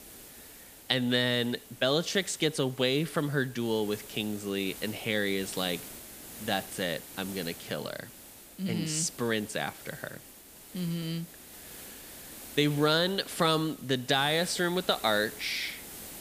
And then Bellatrix gets away from her duel with Kingsley and Harry is like that's it. I'm gonna kill her mm-hmm. and sprints after her. Mm-hmm. They run from the dais room with the arch.